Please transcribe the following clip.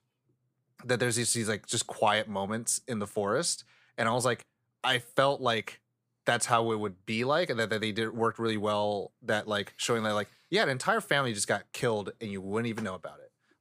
That there's these these, like just quiet moments in the forest, and I was like, I felt like that's how it would be like, and that that they did worked really well. That like showing that like, yeah, an entire family just got killed, and you wouldn't even know about it.